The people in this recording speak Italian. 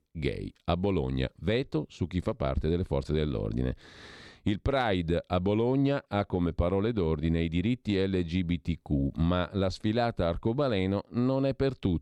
gay a Bologna, veto su chi fa parte delle forze dell'ordine il pride a Bologna ha come parole d'ordine i diritti LGBTQ ma la sfilata arcobaleno non è per